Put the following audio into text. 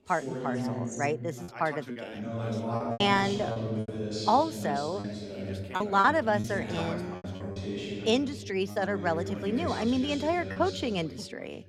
part and parcel, yes. right? This is part of the game. And also, a lot of us are in industries that are relatively new. I mean, the entire coaching industry.